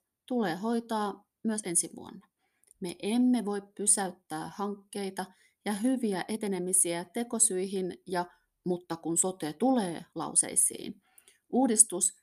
tulee hoitaa myös ensi vuonna. Me emme voi pysäyttää hankkeita, ja hyviä etenemisiä tekosyihin ja mutta kun sote tulee lauseisiin. Uudistus